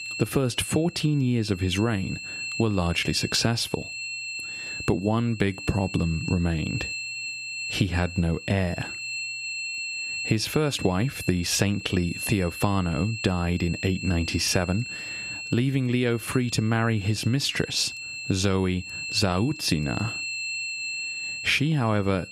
the first 14 years of his reign were largely successful. But one big problem remained he had no heir. His first wife, the saintly Theophano, died in 897, leaving Leo free to marry his mistress, Zoe Zautzina. She, however,